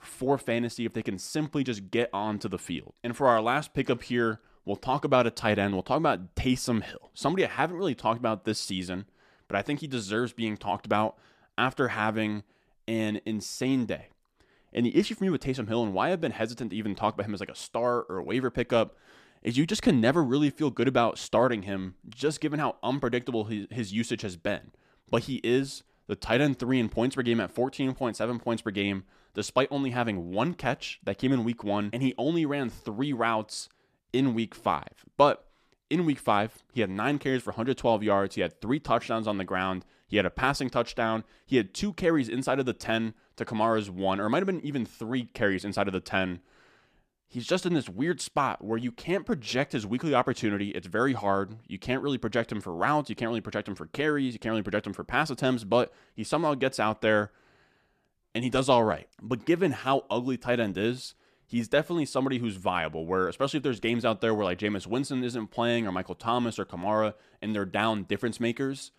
for fantasy if they can simply just get onto the field. And for our last pickup here, we'll talk about a tight end. We'll talk about taysom Hill, somebody I haven't really talked about this season, but I think he deserves being talked about after having an insane day. And the issue for me with taysom Hill and why I've been hesitant to even talk about him as like a star or a waiver pickup is you just can never really feel good about starting him just given how unpredictable his usage has been. but he is. The tight end three in points per game at 14.7 points per game, despite only having one catch that came in week one. And he only ran three routes in week five. But in week five, he had nine carries for 112 yards. He had three touchdowns on the ground. He had a passing touchdown. He had two carries inside of the 10 to Kamara's one, or might have been even three carries inside of the 10. He's just in this weird spot where you can't project his weekly opportunity. It's very hard. You can't really project him for routes. You can't really project him for carries. You can't really project him for pass attempts, but he somehow gets out there and he does all right. But given how ugly tight end is, he's definitely somebody who's viable, where especially if there's games out there where like Jameis Winston isn't playing or Michael Thomas or Kamara and they're down difference makers,